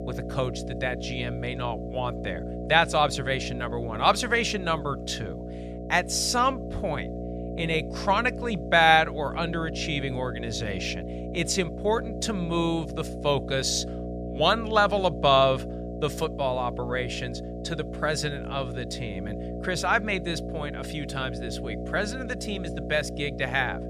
with a coach that that GM may not want there. That's observation number one. Observation number two at some point in a chronically bad or underachieving organization, it's important to move the focus one level above the football operations to the president of the team. And Chris, I've made this point a few times this week. President of the team is the best gig to have